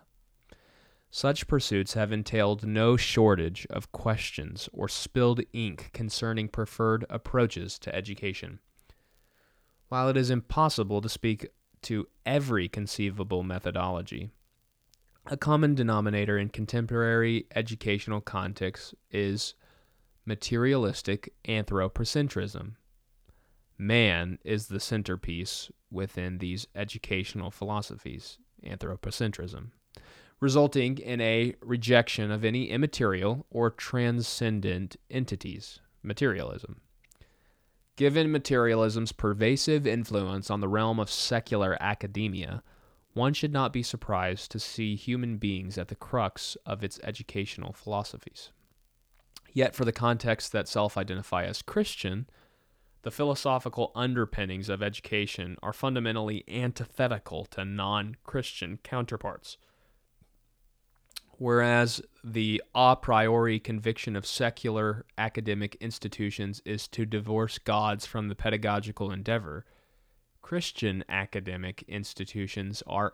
Such pursuits have entailed no shortage of questions or spilled ink concerning preferred approaches to education. While it is impossible to speak to every conceivable methodology, a common denominator in contemporary educational contexts is materialistic anthropocentrism. Man is the centerpiece within these educational philosophies, anthropocentrism, resulting in a rejection of any immaterial or transcendent entities, materialism. Given materialism's pervasive influence on the realm of secular academia, one should not be surprised to see human beings at the crux of its educational philosophies. Yet for the contexts that self-identify as Christian, the philosophical underpinnings of education are fundamentally antithetical to non-Christian counterparts. Whereas the a priori conviction of secular academic institutions is to divorce gods from the pedagogical endeavor, Christian academic institutions are